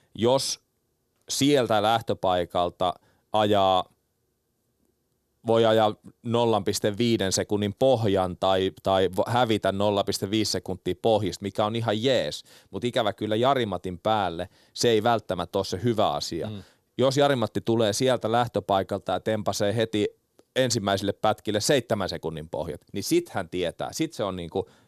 jos sieltä lähtöpaikalta ajaa, voi ajaa 0,5 sekunnin pohjan tai, tai hävitä 0,5 sekuntia pohjista, mikä on ihan jees, mutta ikävä kyllä Jarimatin päälle, se ei välttämättä ole se hyvä asia. Mm. Jos Jarimatti tulee sieltä lähtöpaikalta ja tempasee heti ensimmäisille pätkille seitsemän sekunnin pohjat, niin sit hän tietää. Sit se on niinku...